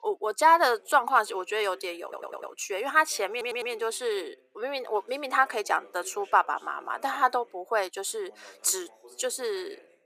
我我家的状况我觉得有点有趣，因为他前面就是明明我明明他可以讲得出爸爸妈妈，但他都不会、就是，就是只就是。